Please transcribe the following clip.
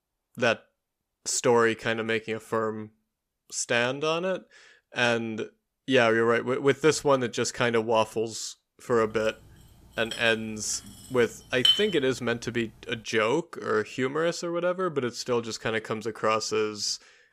that, story kind of making a firm stand on it. And yeah, you're right. with, with this one that just kinda of waffles for a bit and ends with I think it is meant to be a joke or humorous or whatever, but it still just kinda of comes across as